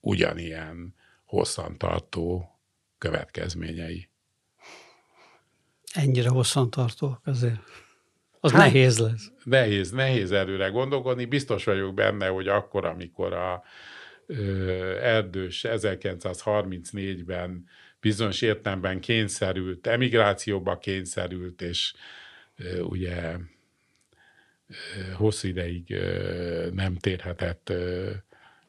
ugyanilyen hosszantartó következményei. Ennyire hosszantartóak azért? Az nehéz, nehéz lesz. Nehéz, nehéz előre gondolkodni, biztos vagyok benne, hogy akkor, amikor a Erdős 1934-ben bizonyos értelemben kényszerült, emigrációba kényszerült, és ugye hosszú ideig nem térhetett